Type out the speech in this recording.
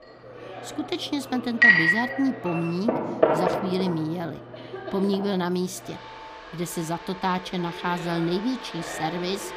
Skutečně jsme tento bizartní pomník za chvíli míjeli. Pomník byl na místě, kde se za to táče nacházel největší servis